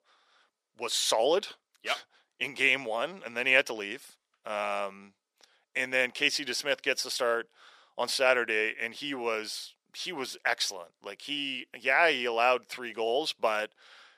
was solid yep. in game one, and then he had to leave. Um, and then Casey DeSmith gets the start on Saturday, and he was he was excellent. Like he, yeah, he allowed three goals, but